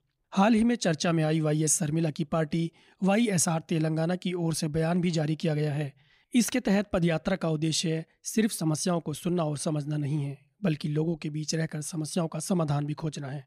हाल ही में चर्चा में आई वाई एस शर्मिला की party Y S R Telangana की ओर से बयान भी जारी किया गया है इसके तहत पदयात्रा का उद्देश्य सिर्फ समस्याओं को सुनना और समझना नहीं है बल्कि लोगों के बीच रहकर समस्याओं का समाधान भी खोजना है